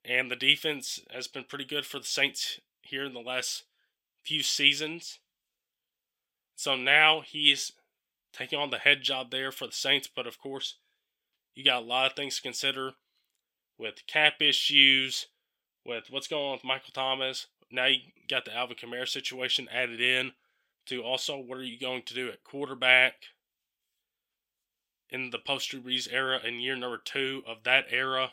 And the defense has been pretty good for the Saints here in the last few seasons. So now he's taking on the head job there for the Saints. But of course, you got a lot of things to consider with cap issues, with what's going on with Michael Thomas. Now you got the Alvin Kamara situation added in to also what are you going to do at quarterback in the post Reese era in year number two of that era? Which